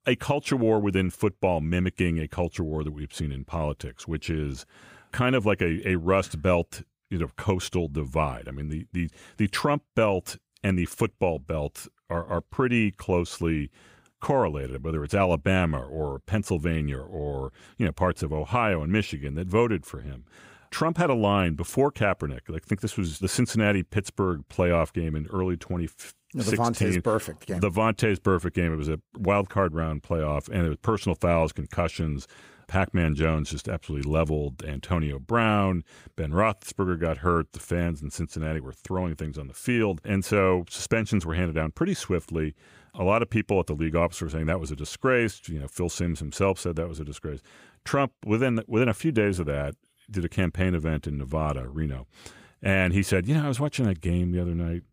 a culture war within football mimicking a culture war that we've seen in politics, which is kind of like a, a rust belt, you know, coastal divide. I mean, the the the Trump belt and the football belt are, are pretty closely correlated. Whether it's Alabama or Pennsylvania or you know parts of Ohio and Michigan that voted for him. Trump had a line before Kaepernick. Like I think this was the Cincinnati Pittsburgh playoff game in early 2016. No, the Vontaze perfect game. The Vontaze perfect game. It was a wild card round playoff and there was personal fouls, concussions. Pac Man Jones just absolutely leveled Antonio Brown. Ben Rothsberger got hurt. The fans in Cincinnati were throwing things on the field. And so suspensions were handed down pretty swiftly. A lot of people at the league office were saying that was a disgrace. You know, Phil Simms himself said that was a disgrace. Trump, within, within a few days of that, did a campaign event in nevada, reno, and he said, you know, i was watching that game the other night.